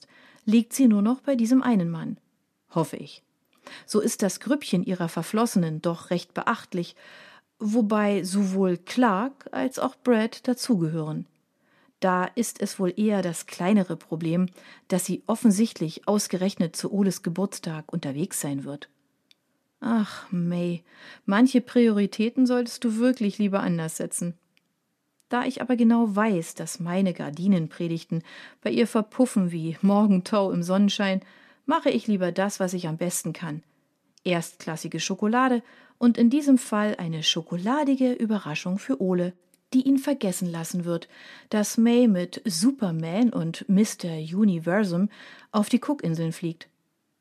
legt sie nur noch bei diesem einen Mann. Hoffe ich. So ist das Grüppchen ihrer Verflossenen doch recht beachtlich, wobei sowohl Clark als auch Brad dazugehören. Da ist es wohl eher das kleinere Problem, dass sie offensichtlich ausgerechnet zu Oles Geburtstag unterwegs sein wird. Ach, May, manche Prioritäten solltest du wirklich lieber anders setzen. Da ich aber genau weiß, dass meine Gardinenpredigten bei ihr verpuffen wie Morgentau im Sonnenschein, mache ich lieber das, was ich am besten kann. Erstklassige Schokolade und in diesem Fall eine schokoladige Überraschung für Ole, die ihn vergessen lassen wird, dass May mit Superman und Mr. Universum auf die Cookinseln fliegt.